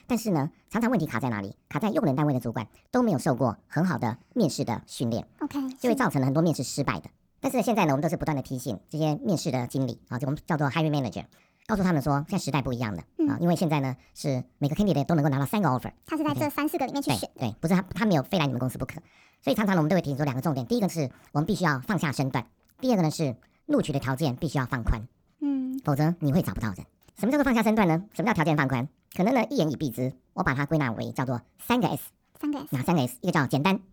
，但是呢，常常问题卡在哪里？卡在用人单位的主管都没有受过很好的面试的训练，OK，就会造成了很多面试失败的。但是呢，现在呢，我们都是不断的提醒这些面试的经理啊、哦，就我们叫做 hiring manager，告诉他们说，现在时代不一样的啊、嗯哦，因为现在呢是每个 candidate 都能够拿到三个 offer，他是在这三四个里面去选的。Okay、对,对，不是他他没有非来你们公司不可，所以常常呢，我们都会提醒说两个重点：第一个是我们必须要放下身段；第二个呢是录取的条件必须要放宽。嗯，否则你会找不到人。什么叫做放下身段呢？什么叫条件放宽？可能呢一言以蔽之，我把它归纳为叫做三个 S，三个 S。哪三个 S？一个叫简单